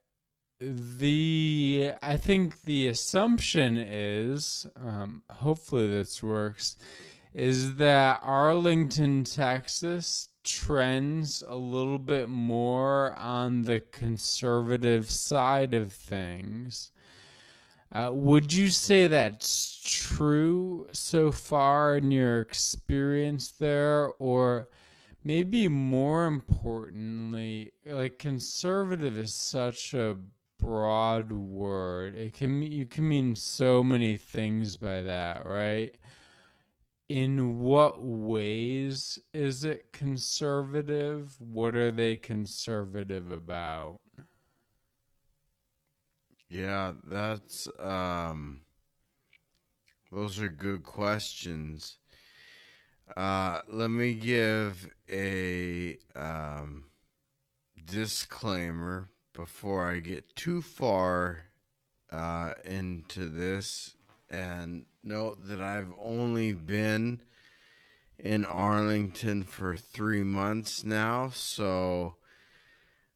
the I think the assumption is, um, hopefully this works, is that Arlington, Texas, trends a little bit more on the conservative side of things. Uh, would you say that's true so far in your experience there? Or maybe more importantly, like conservative is such a broad word, it can, you can mean so many things by that, right? In what ways is it conservative? What are they conservative about? Yeah, that's um, those are good questions. Uh, let me give a um, disclaimer before I get too far uh, into this, and note that I've only been in Arlington for three months now, so uh,